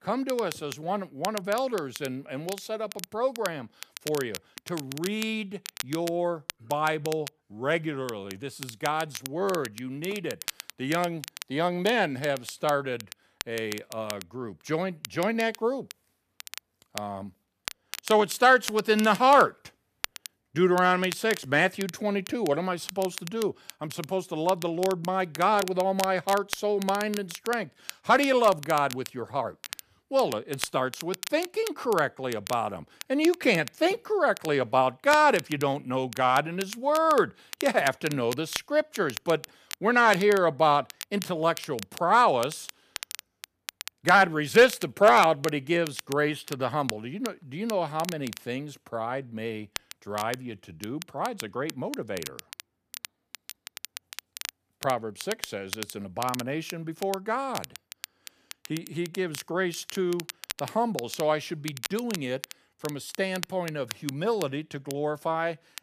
come to us as one one of elders, and, and we'll set up a program for you to read your Bible regularly. This is God's word; you need it. The young the young men have started a uh, group. Join join that group. Um, so it starts within the heart deuteronomy 6 matthew 22 what am i supposed to do i'm supposed to love the lord my god with all my heart soul mind and strength how do you love god with your heart well it starts with thinking correctly about him and you can't think correctly about god if you don't know god in his word you have to know the scriptures but we're not here about intellectual prowess god resists the proud but he gives grace to the humble do you know, do you know how many things pride may drive you to do, Pride's a great motivator. Proverbs 6 says it's an abomination before God. He, he gives grace to the humble, so I should be doing it from a standpoint of humility to glorify